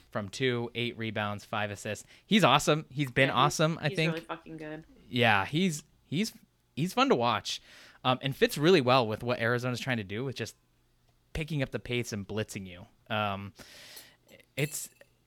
from two eight rebounds five assists he's awesome he's been yeah, he's, awesome I he's think really fucking good yeah he's he's he's fun to watch um and fits really well with what Arizona's trying to do with just picking up the pace and blitzing you um it's